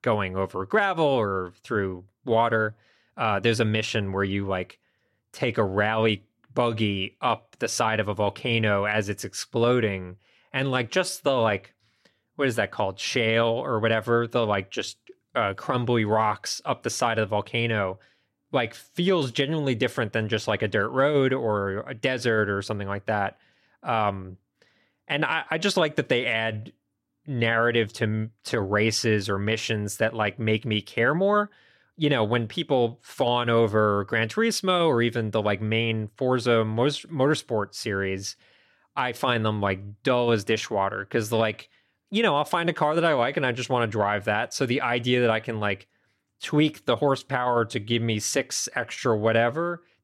going over gravel or through water uh, there's a mission where you like take a rally buggy up the side of a volcano as it's exploding and like just the like what is that called shale or whatever the like just uh, crumbly rocks up the side of the volcano like feels genuinely different than just like a dirt road or a desert or something like that um and i i just like that they add Narrative to to races or missions that like make me care more. You know when people fawn over Gran Turismo or even the like main Forza Motorsport series, I find them like dull as dishwater. Because like you know I'll find a car that I like and I just want to drive that. So the idea that I can like tweak the horsepower to give me six extra whatever